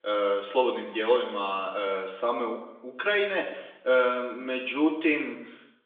slobodnim dijelovima uh, same Ukrajine, uh, međutim